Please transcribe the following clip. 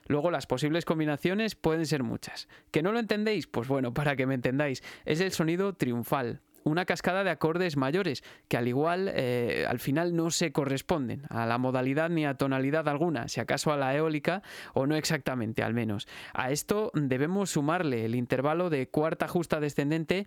Luego las posibles combinaciones pueden ser muchas. ¿Que no lo entendéis? Pues bueno, para que me entendáis, es el sonido triunfal una cascada de acordes mayores que al igual eh, al final no se corresponden a la modalidad ni a tonalidad alguna, si acaso a la eólica o no exactamente al menos. A esto debemos sumarle el intervalo de cuarta justa descendente